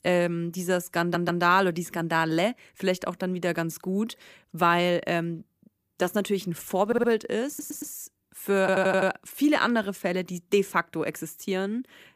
dieser Skandal oder die Skandale vielleicht auch dann wieder ganz gut, weil ähm, das natürlich ein Vorbild ist für viele andere Fälle, die de facto existieren,